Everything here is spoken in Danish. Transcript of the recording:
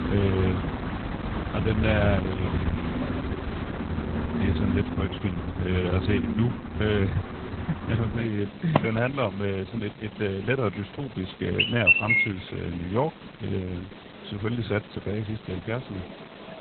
Æh, og den er. Øh, det er sådan en film spøgsfilm at se nu. Den handler om sådan et, et lettere dystopisk nær fremtids New York, selvfølgelig sat tilbage i sidste 70'erne,